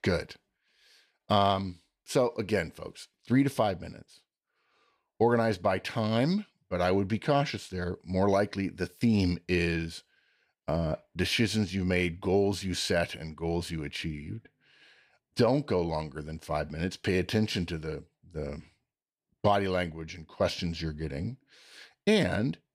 good. Um, so again, folks, three to five minutes. organized by time but i would be cautious there more likely the theme is uh, decisions you made goals you set and goals you achieved don't go longer than five minutes pay attention to the, the body language and questions you're getting and